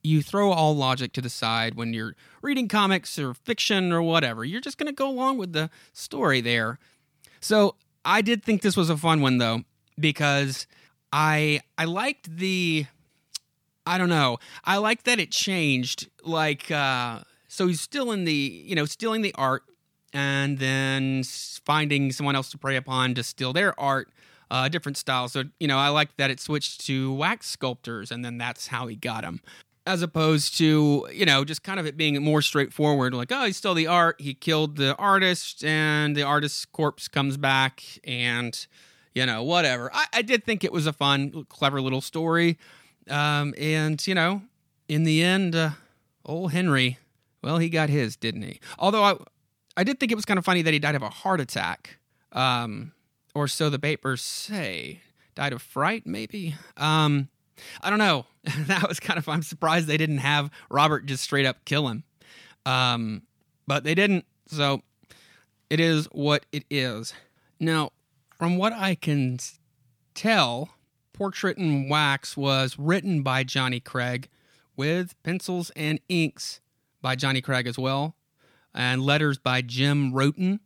you throw all logic to the side when you're reading comics or fiction or whatever, you're just going to go along with the story there. So I did think this was a fun one though, because I, I liked the, I don't know. I like that. It changed like, uh, so he's still in the, you know, stealing the art and then finding someone else to prey upon to steal their art, a uh, different style. So, you know, I like that it switched to wax sculptors and then that's how he got them as opposed to you know just kind of it being more straightforward like oh he stole the art he killed the artist and the artist's corpse comes back and you know whatever i, I did think it was a fun clever little story um, and you know in the end uh, old henry well he got his didn't he although i i did think it was kind of funny that he died of a heart attack um, or so the papers say died of fright maybe um, I don't know. that was kind of. I'm surprised they didn't have Robert just straight up kill him. Um, but they didn't. So it is what it is. Now, from what I can tell, Portrait in Wax was written by Johnny Craig with pencils and inks by Johnny Craig as well, and letters by Jim Roten.